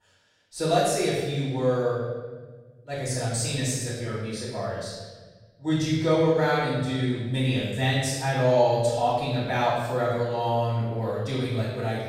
So let's say if you were, like I said, I'm seeing this as if you're a music artist. Would you go around and do many events at all, talking about Forever Lawn or doing like what I uh,